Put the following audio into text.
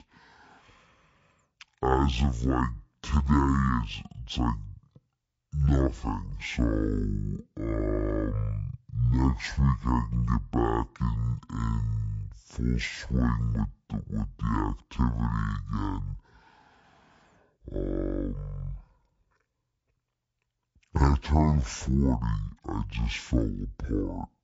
as of like today, is it's like nothing. So um, next week I can get back in in full swing with the, with the activity again. Um, I turned forty. I just fell apart.